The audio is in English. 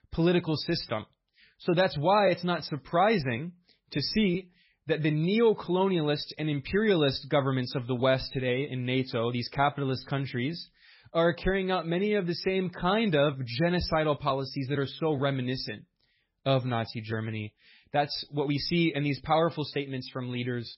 political system. So that's why it's not surprising to see that the neo-colonialist and imperialist governments of the west today in NATO these capitalist countries are carrying out many of the same kind of genocidal policies that are so reminiscent of Nazi Germany that's what we see in these powerful statements from leaders